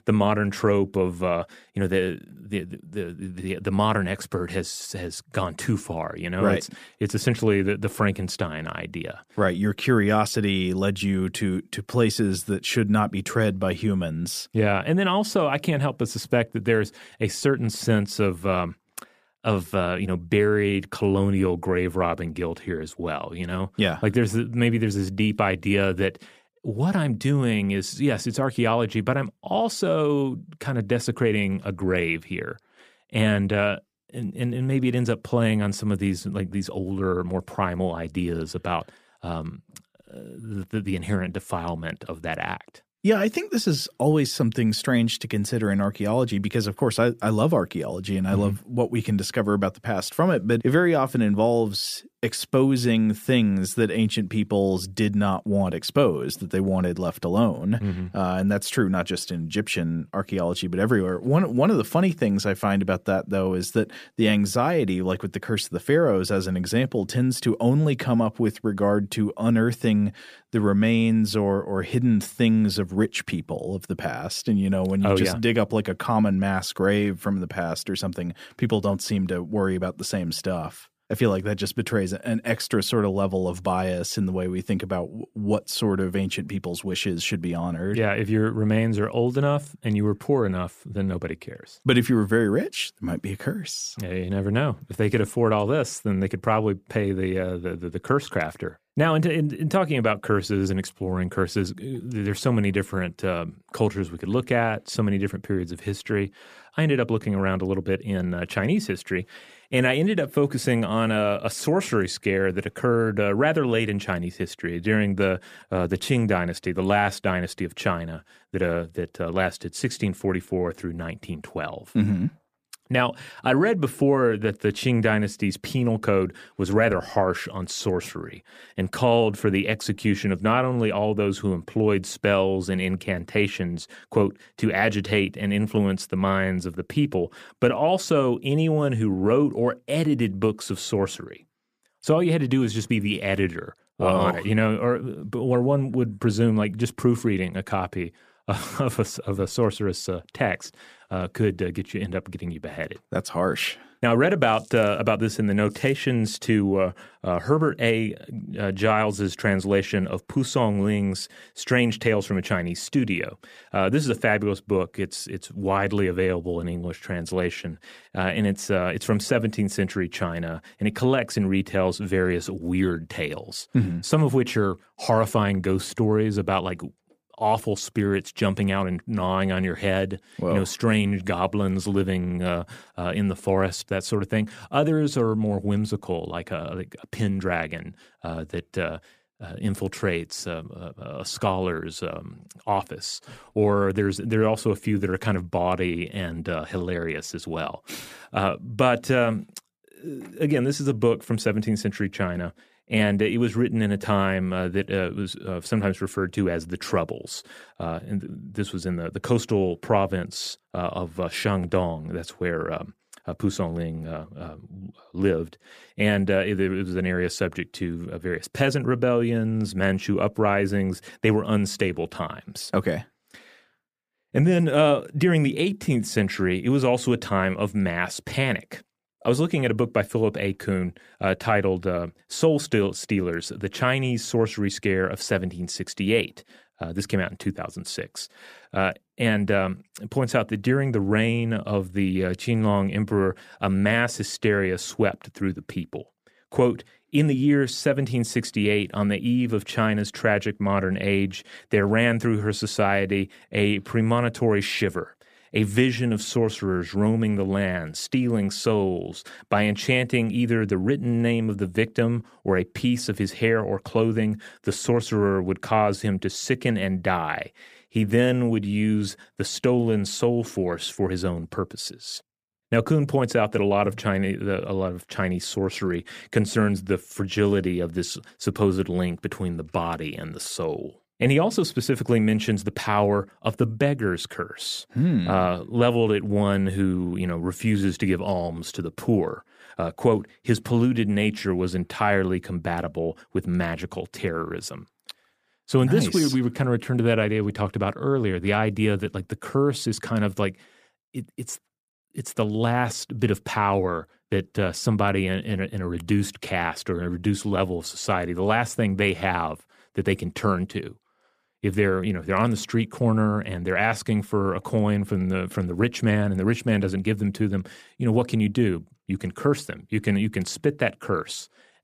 the modern trope of uh, you know the, the, the, the, the, the modern expert has has gone too far you know right. it's, it's essentially the the Frankenstein idea, right your curiosity led you to to places that should not be tread by humans yeah and then also I can't help but suspect that there's a certain sense of um, of uh, you know buried colonial grave robbing guilt here as well you know yeah like there's maybe there's this deep idea that what I'm doing is yes it's archaeology but I'm also kind of desecrating a grave here and, uh, and and and maybe it ends up playing on some of these like these older more primal ideas about um, the, the inherent defilement of that act. Yeah, I think this is always something strange to consider in archaeology because, of course, I, I love archaeology and I mm-hmm. love what we can discover about the past from it. But it very often involves exposing things that ancient peoples did not want exposed, that they wanted left alone. Mm-hmm. Uh, and that's true not just in Egyptian archaeology, but everywhere. One, one of the funny things I find about that, though, is that the anxiety, like with the curse of the pharaohs as an example, tends to only come up with regard to unearthing the remains or, or hidden things. Of Rich people of the past. And, you know, when you oh, just yeah. dig up like a common mass grave from the past or something, people don't seem to worry about the same stuff. I feel like that just betrays an extra sort of level of bias in the way we think about what sort of ancient people's wishes should be honored. Yeah. If your remains are old enough and you were poor enough, then nobody cares. But if you were very rich, there might be a curse. Yeah. You never know. If they could afford all this, then they could probably pay the, uh, the, the, the curse crafter. Now in, in in talking about curses and exploring curses there's so many different uh, cultures we could look at so many different periods of history I ended up looking around a little bit in uh, Chinese history and I ended up focusing on a a sorcery scare that occurred uh, rather late in Chinese history during the uh, the Qing dynasty the last dynasty of China that uh, that uh, lasted 1644 through 1912 mm-hmm. Now, I read before that the Qing Dynasty's penal code was rather harsh on sorcery and called for the execution of not only all those who employed spells and incantations, quote, to agitate and influence the minds of the people, but also anyone who wrote or edited books of sorcery. So all you had to do was just be the editor, it, you know, or or one would presume like just proofreading a copy. Of a, of a sorceress uh, text uh, could uh, get you end up getting you beheaded. That's harsh. Now I read about uh, about this in the notations to uh, uh, Herbert A. Giles's translation of Pu Song Ling's Strange Tales from a Chinese Studio. Uh, this is a fabulous book. It's it's widely available in English translation, uh, and it's uh, it's from 17th century China, and it collects and retells various weird tales, mm-hmm. some of which are horrifying ghost stories about like. Awful spirits jumping out and gnawing on your head, well, you know, strange goblins living uh, uh, in the forest, that sort of thing. Others are more whimsical, like a, like a pin dragon uh, that uh, uh, infiltrates a, a, a scholar's um, office. Or there's there are also a few that are kind of bawdy and uh, hilarious as well. Uh, but um, again, this is a book from 17th century China. And it was written in a time uh, that uh, was uh, sometimes referred to as the Troubles, uh, and th- this was in the, the coastal province uh, of uh, Shandong. That's where uh, uh, Pu Ling uh, uh, lived, and uh, it, it was an area subject to uh, various peasant rebellions, Manchu uprisings. They were unstable times. Okay. And then uh, during the 18th century, it was also a time of mass panic i was looking at a book by philip a. kuhn uh, titled uh, soul stealers: the chinese sorcery scare of 1768. Uh, this came out in 2006. Uh, and um, it points out that during the reign of the uh, Qinglong emperor, a mass hysteria swept through the people. quote, in the year 1768, on the eve of china's tragic modern age, there ran through her society a premonitory shiver. A vision of sorcerers roaming the land, stealing souls. by enchanting either the written name of the victim or a piece of his hair or clothing, the sorcerer would cause him to sicken and die. He then would use the stolen soul force for his own purposes. Now Kuhn points out that a lot of Chinese, lot of Chinese sorcery concerns the fragility of this supposed link between the body and the soul. And he also specifically mentions the power of the beggar's curse, hmm. uh, leveled at one who you know refuses to give alms to the poor. Uh, quote: His polluted nature was entirely compatible with magical terrorism. So in nice. this way, we, we would kind of return to that idea we talked about earlier—the idea that like the curse is kind of like it, it's it's the last bit of power that uh, somebody in, in, a, in a reduced caste or in a reduced level of society, the last thing they have that they can turn to. If they're you know if they're on the street corner and they're asking for a coin from the from the rich man and the rich man doesn't give them to them you know what can you do you can curse them you can you can spit that curse